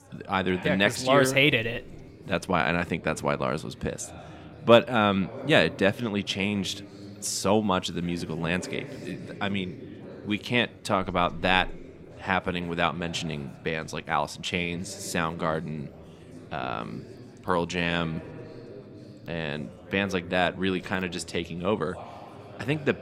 either the yeah, next Lars year, hated it. That's why, and I think that's why Lars was pissed. But um, yeah, it definitely changed so much of the musical landscape. It, I mean, we can't talk about that happening without mentioning bands like Alice in Chains, Soundgarden, um, Pearl Jam, and bands like that really kind of just taking over. I think the